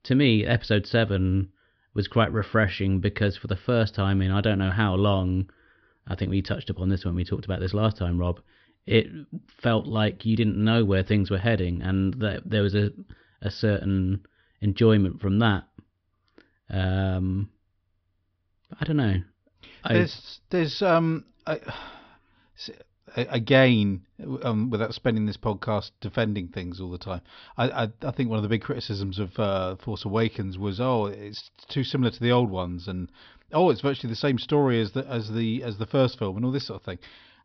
to me, Episode Seven was quite refreshing because for the first time in I don't know how long, I think we touched upon this when we talked about this last time, Rob. It felt like you didn't know where things were heading, and that there was a a certain enjoyment from that. Um, I don't know. I've- there's there's um I, again um, without spending this podcast defending things all the time. I I, I think one of the big criticisms of uh, Force Awakens was oh it's too similar to the old ones, and oh it's virtually the same story as the as the as the first film and all this sort of thing,